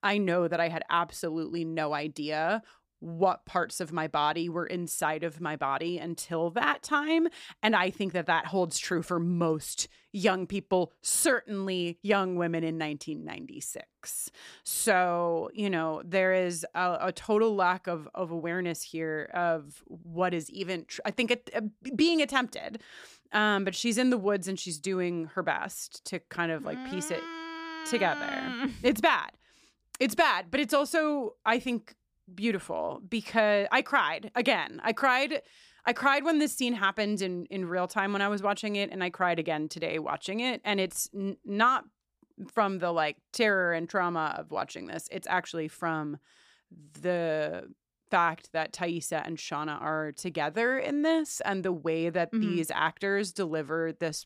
I know that I had absolutely no idea what parts of my body were inside of my body until that time, and I think that that holds true for most young people, certainly young women in 1996. So you know there is a, a total lack of of awareness here of what is even tr- I think it, uh, being attempted. Um, But she's in the woods and she's doing her best to kind of like piece it together. It's bad. It's bad, but it's also I think. Beautiful because I cried again. I cried, I cried when this scene happened in in real time when I was watching it, and I cried again today watching it. And it's n- not from the like terror and trauma of watching this. It's actually from the fact that Taissa and Shauna are together in this, and the way that mm-hmm. these actors deliver this